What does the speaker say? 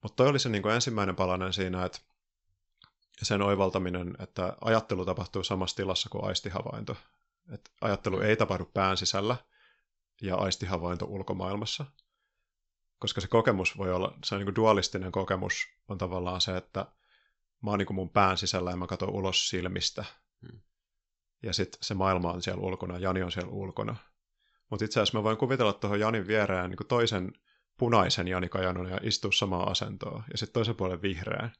Mutta toi oli se niinku ensimmäinen palanen siinä, että sen oivaltaminen, että ajattelu tapahtuu samassa tilassa kuin aistihavainto. Että ajattelu ei tapahdu pään sisällä ja aistihavainto ulkomaailmassa. Koska se kokemus voi olla, se niinku dualistinen kokemus on tavallaan se, että mä oon niinku mun pään sisällä ja mä katson ulos silmistä. Hmm. Ja sitten se maailma on siellä ulkona ja Jani on siellä ulkona. Mutta itse asiassa mä voin kuvitella tuohon Janin viereen niin kuin toisen punaisen Jani Kajanon ja istua samaan asentoon ja sitten toisen puolen vihreän.